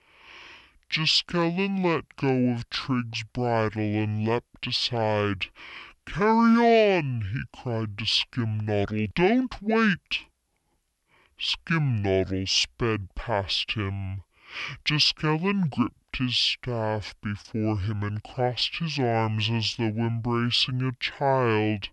Jiskellin let go of Trig's bridle and leapt aside carry on he cried to Skimnoddle don't wait Skimnoddle sped past him. Giskelin gripped his staff before him and crossed his arms as though embracing a child;